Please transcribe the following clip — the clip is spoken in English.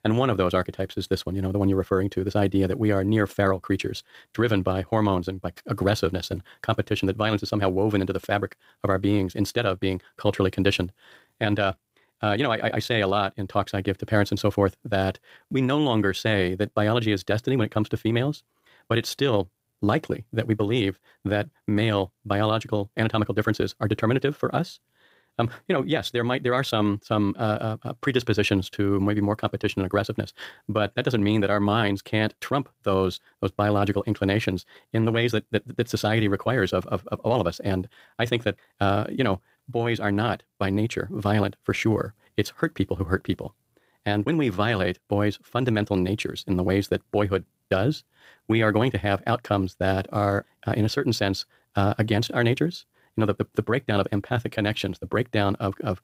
and one of those archetypes is this one you know the one you're referring to this idea that we are near feral creatures Driven by hormones and by aggressiveness and competition, that violence is somehow woven into the fabric of our beings instead of being culturally conditioned. And, uh, uh, you know, I, I, I say a lot in talks I give to parents and so forth that we no longer say that biology is destiny when it comes to females, but it's still likely that we believe that male biological anatomical differences are determinative for us. Um, you know yes, there might there are some, some uh, uh, predispositions to maybe more competition and aggressiveness, but that doesn't mean that our minds can't trump those those biological inclinations in the ways that that, that society requires of, of, of all of us. And I think that uh, you know boys are not, by nature violent for sure it's hurt people who hurt people and when we violate boys fundamental natures in the ways that boyhood does we are going to have outcomes that are uh, in a certain sense uh, against our natures you know the the the breakdown of empathic connections the breakdown of of